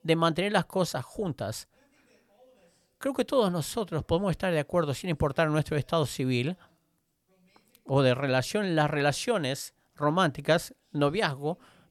de mantener las cosas juntas. Creo que todos nosotros podemos estar de acuerdo sin importar nuestro estado civil o de relación. Las relaciones románticas, noviazgo,